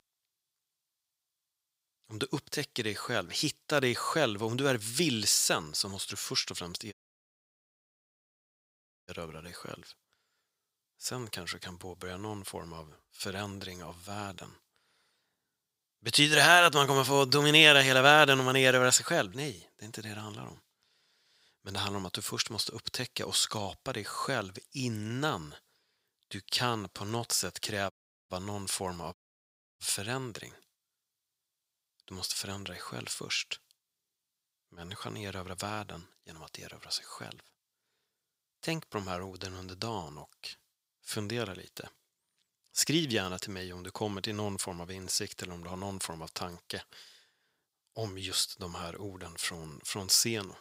Om du upptäcker dig själv, hittar dig själv och om du är vilsen så måste du först och främst erövra dig själv Sen kanske du kan påbörja någon form av förändring av världen Betyder det här att man kommer få dominera hela världen om man erövrar sig själv? Nej, det är inte det det handlar om men det handlar om att du först måste upptäcka och skapa dig själv innan du kan på något sätt kräva någon form av förändring. Du måste förändra dig själv först. Människan erövrar världen genom att erövra sig själv. Tänk på de här orden under dagen och fundera lite. Skriv gärna till mig om du kommer till någon form av insikt eller om du har någon form av tanke om just de här orden från Zeno.